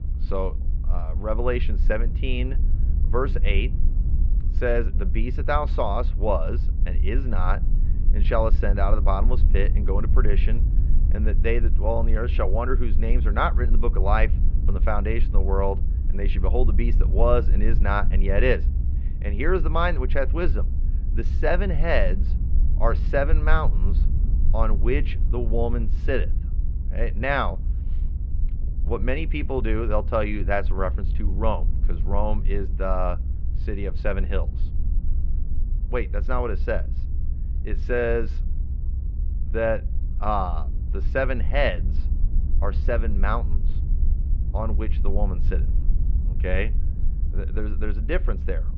So uh, Revelation seventeen. Verse eight says the beast that thou sawest was and is not, and shall ascend out of the bottomless pit and go into perdition, and that they that dwell on the earth shall wonder whose names are not written in the book of life from the foundation of the world, and they shall behold the beast that was and is not and yet is. And here is the mind which hath wisdom: the seven heads are seven mountains on which the woman sitteth. Okay? Now. What many people do, they'll tell you that's a reference to Rome, because Rome is the city of seven hills. Wait, that's not what it says. It says that uh, the seven heads are seven mountains on which the woman sitteth. Okay, there's there's a difference there,